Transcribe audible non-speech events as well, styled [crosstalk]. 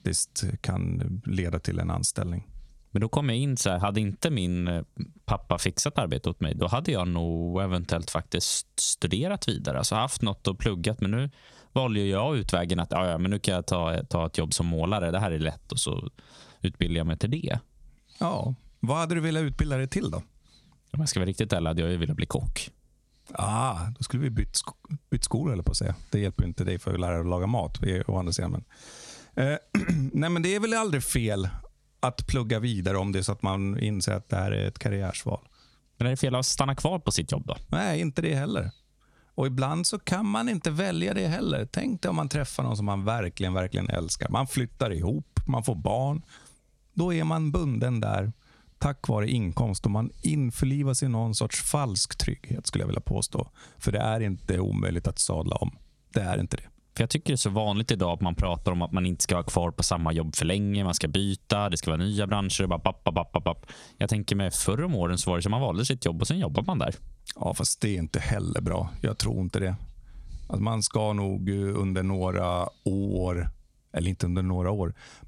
kan leda till en anställning. Men då kom jag in såhär, hade inte min pappa fixat arbete åt mig, då hade jag nog eventuellt faktiskt studerat vidare. Alltså haft något och pluggat, men nu valde jag utvägen att, ja, men nu kan jag ta, ta ett jobb som målare. Det här är lätt och så utbildar jag mig till det. Ja, vad hade du velat utbilda dig till då? jag ska vara riktigt ärlig jag ville bli kock. Ah, då skulle vi bytt sk- byt skola eller på att Det hjälper ju inte dig för att lära dig att laga mat, andra uh, [hör] Nej, men det är väl aldrig fel att plugga vidare om det så att man inser att det här är ett karriärsval. Men är det fel att stanna kvar på sitt jobb då? Nej, inte det heller. Och ibland så kan man inte välja det heller. Tänk dig om man träffar någon som man verkligen, verkligen älskar. Man flyttar ihop, man får barn. Då är man bunden där tack vare inkomst och man införlivas i någon sorts falsk trygghet, skulle jag vilja påstå. För det är inte omöjligt att sadla om. Det är inte det. För Jag tycker det är så vanligt idag att man pratar om att man inte ska vara kvar på samma jobb för länge, man ska byta, det ska vara nya branscher, bap, bap, bap, bap. Jag tänker mig förr om åren så var det så, man valde sitt jobb och sen jobbade man där. Ja, fast det är inte heller bra. Jag tror inte det. Alltså man ska nog under några år, eller inte under några år,